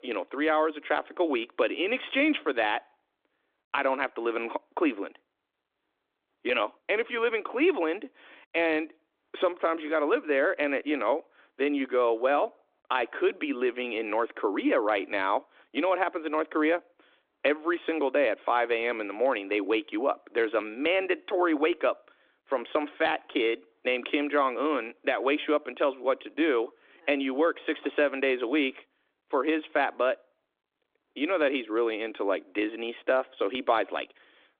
you know, three hours of traffic a week. But in exchange for that, I don't have to live in Cleveland you know and if you live in cleveland and sometimes you got to live there and it, you know then you go well i could be living in north korea right now you know what happens in north korea every single day at 5am in the morning they wake you up there's a mandatory wake up from some fat kid named kim jong un that wakes you up and tells what to do and you work 6 to 7 days a week for his fat butt you know that he's really into like disney stuff so he buys like